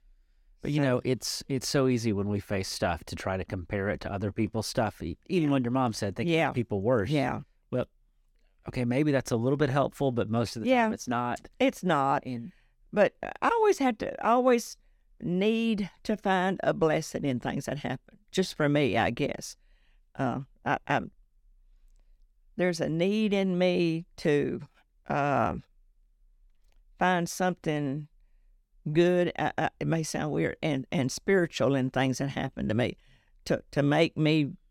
But so, you know, it's it's so easy when we face stuff to try to compare it to other people's stuff. Even yeah. when your mom said they can yeah. people worse. Yeah. Well okay, maybe that's a little bit helpful, but most of the yeah. time it's not. It's not. And, but I always had to always need to find a blessing in things that happen. Just for me, I guess. Uh, I, I, there's a need in me to uh, find something good. I, I, it may sound weird, and, and spiritual in things that happen to me, to, to make me